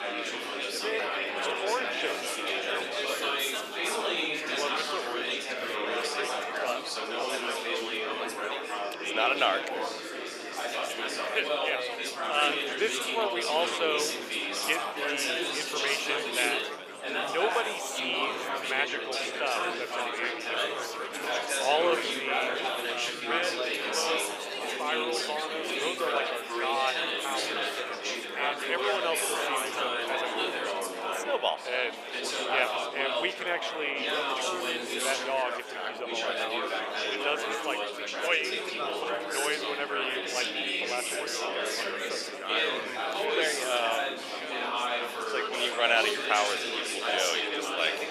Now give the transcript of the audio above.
and then mr orange shows up behind us uh i love mr orange he's a creep but I love him. He's not uh, a narc. yeah. Uh, this is where we also get the information that nobody sees the magical stuff that's on Amy that we see. All mm-hmm. of the uh, red glows and spirals on us, those are like our God powers. And everyone else just sees us as a, as a normal dog. A snowball. And yeah. And we can actually turn into that dog if we use up all our power and it does this like boing like noise whenever you like use the last of your ink and I love it so much mm-hmm. very um it's like when you run out of your powers in Beautiful Joe you're just like